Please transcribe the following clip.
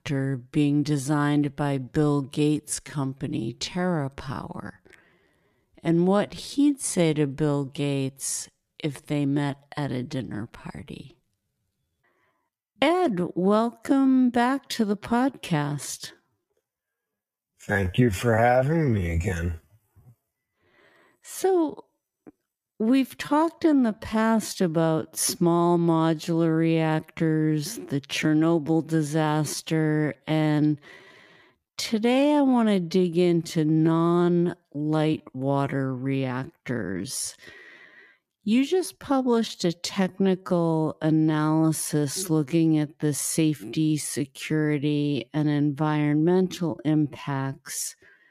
being designed by Bill Gates company TerraPower, and what he'd say to Bill Gates if they met at a dinner party. Ed, welcome back to the podcast. Thank you for having me again. So We've talked in the past about small modular reactors, the Chernobyl disaster, and today I want to dig into non light water reactors. You just published a technical analysis looking at the safety, security, and environmental impacts